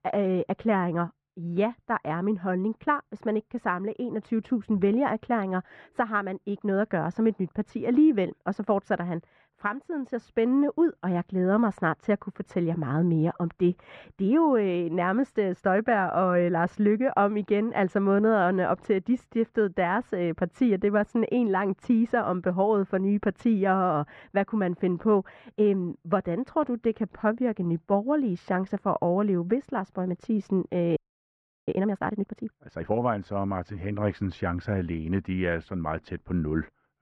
ja, der er min holdning klar. Hvis man ikke kan samle 21.000 vælgererklæringer, så har man ikke noget at gøre som et nyt parti alligevel. Og så fortsætter han. Fremtiden ser spændende ud, og jeg glæder mig snart til at kunne fortælle jer meget mere om det. Det er jo øh, nærmest Støjberg og øh, Lars Lykke om igen, altså månederne op til, at de stiftede deres øh, parti. det var sådan en lang teaser om behovet for nye partier, og hvad kunne man finde på. Æm, hvordan tror du, det kan påvirke nye borgerlige chancer for at overleve, hvis Lars Borg Mathisen øh, ender med at starte et nyt parti? Altså i forvejen, så er Martin Hendriksens chancer alene, de er sådan meget tæt på nul.